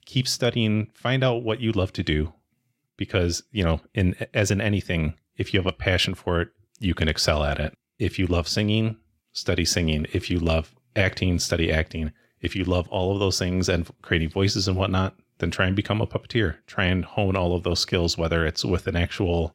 keep studying. Find out what you love to do, because you know, in as in anything. If you have a passion for it, you can excel at it. If you love singing, study singing. If you love acting, study acting. If you love all of those things and creating voices and whatnot, then try and become a puppeteer. Try and hone all of those skills, whether it's with an actual